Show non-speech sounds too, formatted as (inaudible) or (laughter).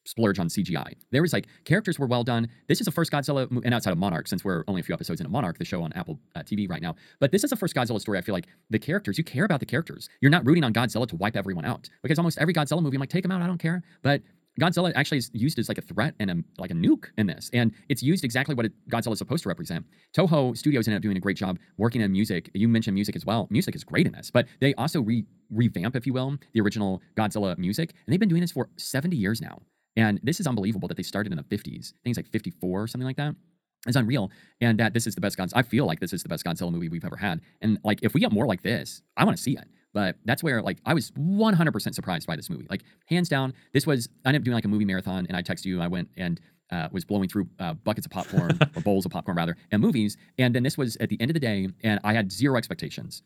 splurge on CGI. there was like characters were well done. This is the first Godzilla mo- and outside of monarch since we're only a few episodes in a monarch the show on Apple uh, TV right now. But this is the first Godzilla story. I feel like the characters you care about the characters. You're not rooting on Godzilla to wipe everyone out because almost every Godzilla movie, I'm like, take him out. I don't care. But Godzilla actually is used as like a threat and a like a nuke in this, and it's used exactly what Godzilla is supposed to represent. Toho Studios ended up doing a great job working in music you mentioned music as well music is great in this but they also re, revamp if you will the original godzilla music and they've been doing this for 70 years now and this is unbelievable that they started in the 50s things like 54 or something like that it's unreal and that this is the best godzilla i feel like this is the best godzilla movie we've ever had and like if we get more like this I want to see it. But that's where, like, I was 100% surprised by this movie. Like, hands down, this was, I ended up doing like a movie marathon, and I texted you. And I went and uh, was blowing through uh, buckets of popcorn (laughs) or bowls of popcorn, rather, and movies. And then this was at the end of the day, and I had zero expectations.